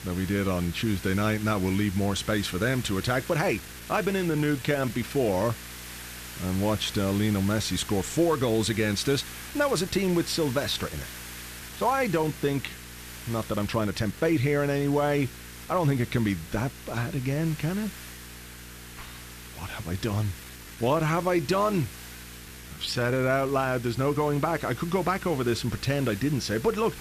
than we did on Tuesday night, and that will leave more space for them to attack. But hey, I've been in the new camp before and watched uh, Lino Messi score four goals against us, and that was a team with Silvestre in it so i don't think not that i'm trying to tempt fate here in any way. i don't think it can be that bad again, can it?" "what have i done? what have i done?" "i've said it out loud. there's no going back. i could go back over this and pretend i didn't say, it. but look,